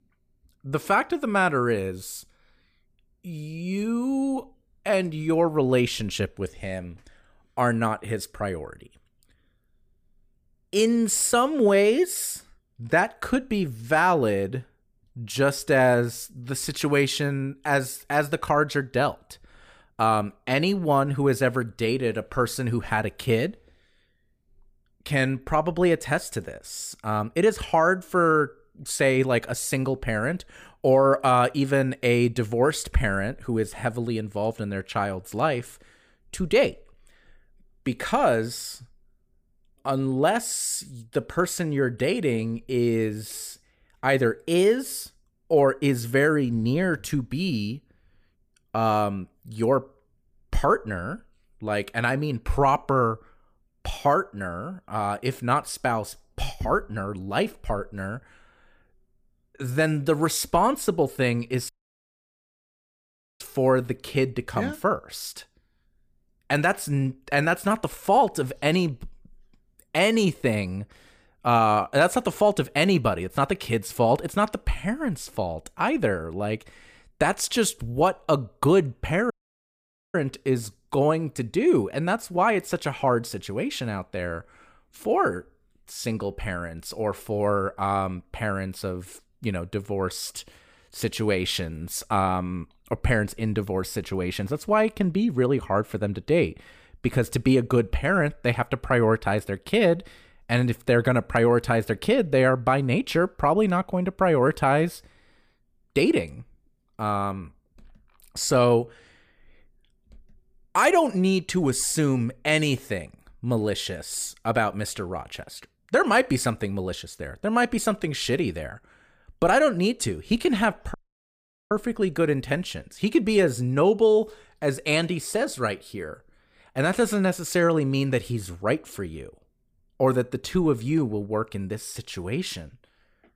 the fact of the matter is, you and your relationship with him are not his priority. in some ways that could be valid just as the situation as as the cards are dealt um anyone who has ever dated a person who had a kid can probably attest to this um it is hard for say like a single parent or uh even a divorced parent who is heavily involved in their child's life to date because Unless the person you're dating is, either is or is very near to be um, your partner, like, and I mean proper partner, uh, if not spouse, partner, life partner, then the responsible thing is for the kid to come yeah. first, and that's n- and that's not the fault of any anything. Uh that's not the fault of anybody. It's not the kids fault. It's not the parents fault either. Like that's just what a good parent is going to do. And that's why it's such a hard situation out there for single parents or for um parents of, you know, divorced situations um or parents in divorce situations. That's why it can be really hard for them to date because to be a good parent, they have to prioritize their kid. And if they're going to prioritize their kid, they are by nature probably not going to prioritize dating. Um, so I don't need to assume anything malicious about Mr. Rochester. There might be something malicious there, there might be something shitty there, but I don't need to. He can have perfectly good intentions, he could be as noble as Andy says right here. And that doesn't necessarily mean that he's right for you. Or that the two of you will work in this situation.